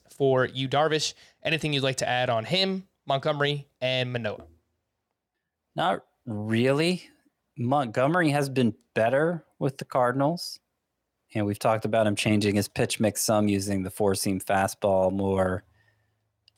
for Hugh Darvish. Anything you'd like to add on him, Montgomery, and Manoa? not really montgomery has been better with the cardinals and we've talked about him changing his pitch mix some using the four-seam fastball more